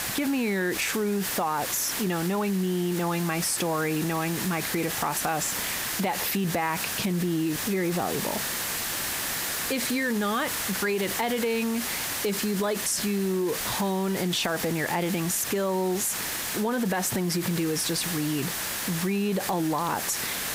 give me your true thoughts. You know, knowing me, knowing my story, knowing my creative process, that feedback can be very valuable. If you're not great at editing, if you'd like to hone and sharpen your editing skills, one of the best things you can do is just read. Read a lot.